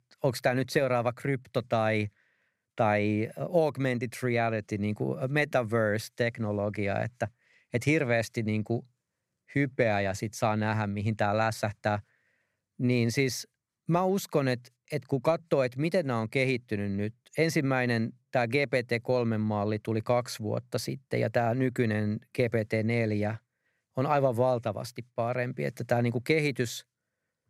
onko tämä nyt seuraava krypto tai, tai augmented reality, niin metaverse-teknologia, että, et hirveästi niin hypeä ja sitten saa nähdä, mihin tämä lässähtää. Niin siis mä uskon, että, että kun katsoo, että miten nämä on kehittynyt nyt, ensimmäinen Tämä GPT-3-malli tuli kaksi vuotta sitten ja tämä nykyinen GPT-4 on aivan valtavasti parempi, että tämä niinku